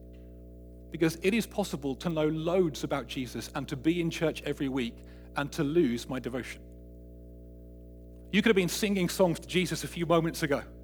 because it is possible to know loads about Jesus and to be in church every week and to lose my devotion you could have been singing songs to Jesus a few moments ago